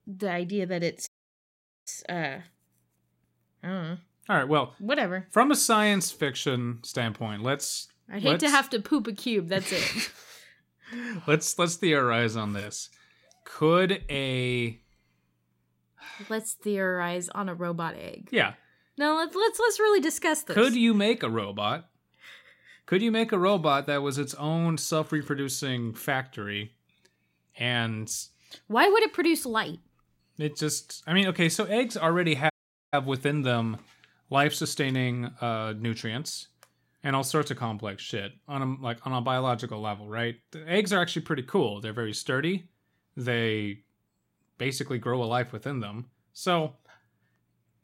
the idea that it's uh I don't know. all right well whatever from a science fiction standpoint let's i hate let's- to have to poop a cube that's it let's let's theorize on this could a let's theorize on a robot egg? Yeah. No, let's, let's let's really discuss this. Could you make a robot? Could you make a robot that was its own self-reproducing factory? And why would it produce light? It just, I mean, okay. So eggs already have within them life-sustaining uh, nutrients and all sorts of complex shit on a like on a biological level, right? The eggs are actually pretty cool. They're very sturdy they basically grow a life within them so